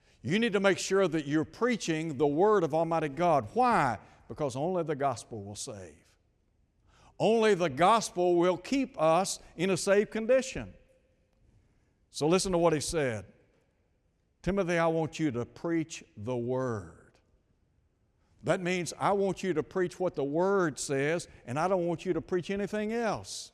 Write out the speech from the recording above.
you need to make sure that you're preaching the word of almighty God why because only the gospel will save only the gospel will keep us in a safe condition so listen to what he said Timothy I want you to preach the word that means I want you to preach what the Word says and I don't want you to preach anything else.